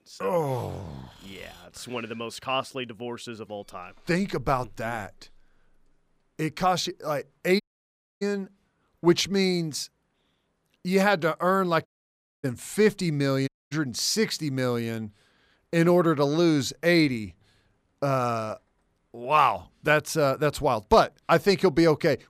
So, oh, yeah, it's one of the most costly divorces of all time. Think about that it cost you like 80 million, which means you had to earn like 150 million, 160 million in order to lose 80. Uh, wow, that's uh, that's wild, but I think he'll be okay,